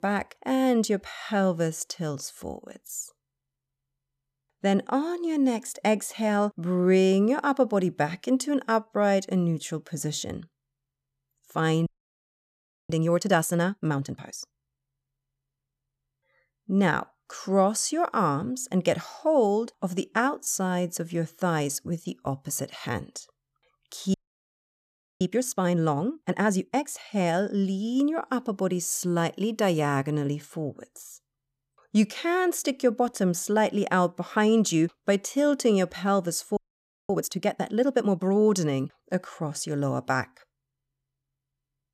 back, and your pelvis tilts forwards. Then, on your next exhale, bring your upper body back into an upright and neutral position. Finding your Tadasana mountain pose. Now, cross your arms and get hold of the outsides of your thighs with the opposite hand. Keep your spine long, and as you exhale, lean your upper body slightly diagonally forwards. You can stick your bottom slightly out behind you by tilting your pelvis forwards to get that little bit more broadening across your lower back.